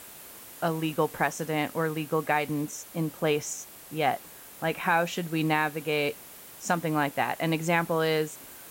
a legal precedent or legal guidance in place yet like how should we navigate something like that an example is